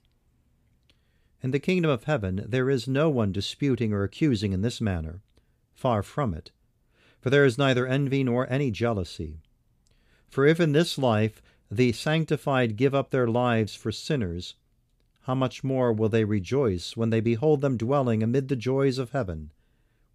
In the kingdom of heaven there is no one disputing or accusing in this manner, far from it, for there is neither envy nor any jealousy. For if in this life the sanctified give up their lives for sinners, how much more will they rejoice when they behold them dwelling amid the joys of heaven,